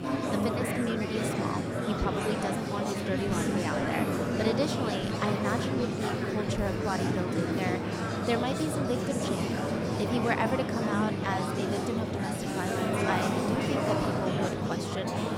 The fitness community is small. He probably doesn't want his dirty laundry out there. But additionally, I imagine with the culture of bodybuilding, there there might be some victim shaming. If he were ever to come out as a victim of domestic violence, I do think that people would question,